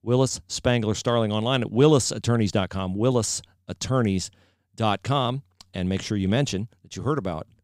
Willis Spangler Starling online at WillisAttorneys.com, WillisAttorneys.com. And make sure you mention that you heard about